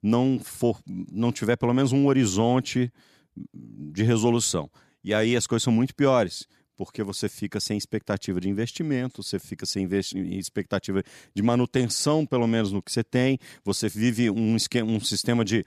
não, for, não tiver pelo menos um horizonte de resolução. E aí as coisas são muito piores, porque você fica sem expectativa de investimento, você fica sem invest- em expectativa de manutenção, pelo menos no que você tem, você vive um, esquema, um sistema de